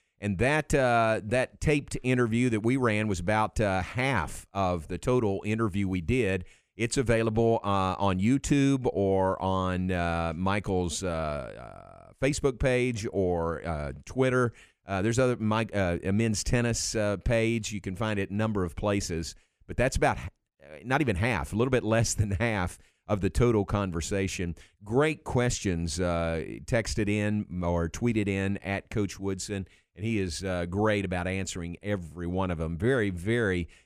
And that uh, that taped interview that we ran was about uh, half of the total interview we did. It's available uh, on YouTube or on uh, Michael's uh, uh, Facebook page or uh, Twitter. Uh, there's other my, uh, a men's tennis uh, page. You can find it a number of places, but that's about not even half, a little bit less than half. Of the total conversation. Great questions uh, texted in or tweeted in at Coach Woodson, and he is uh, great about answering every one of them. Very, very